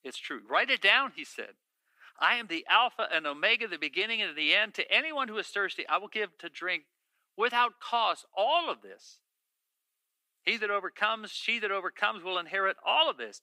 It's true. Write it down, He said i am the alpha and omega the beginning and the end to anyone who is thirsty i will give to drink without cost all of this he that overcomes she that overcomes will inherit all of this